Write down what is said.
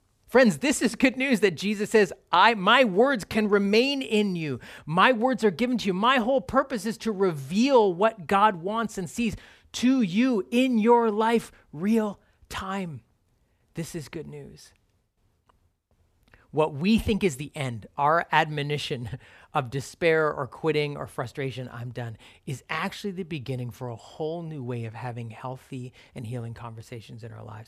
Friends, this is good news that Jesus says, "I my words can remain in you. My words are given to you. My whole purpose is to reveal what God wants and sees to you in your life real time." This is good news. What we think is the end, our admonition of despair or quitting or frustration, I'm done, is actually the beginning for a whole new way of having healthy and healing conversations in our